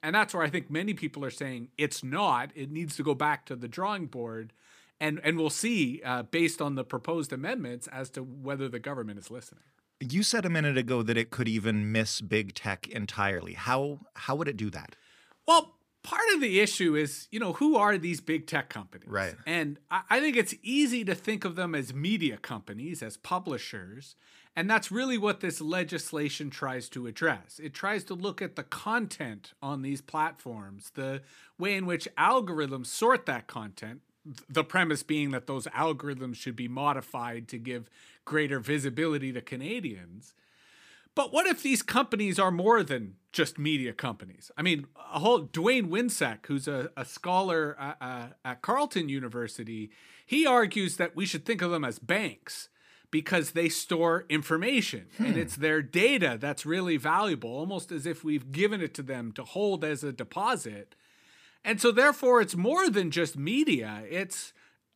and that's where I think many people are saying it's not. It needs to go back to the drawing board, and and we'll see uh, based on the proposed amendments as to whether the government is listening. You said a minute ago that it could even miss big tech entirely. How how would it do that? Well. Part of the issue is, you know, who are these big tech companies? Right. And I think it's easy to think of them as media companies, as publishers. And that's really what this legislation tries to address. It tries to look at the content on these platforms, the way in which algorithms sort that content, the premise being that those algorithms should be modified to give greater visibility to Canadians but what if these companies are more than just media companies i mean dwayne winsack who's a, a scholar uh, uh, at carleton university he argues that we should think of them as banks because they store information hmm. and it's their data that's really valuable almost as if we've given it to them to hold as a deposit and so therefore it's more than just media it's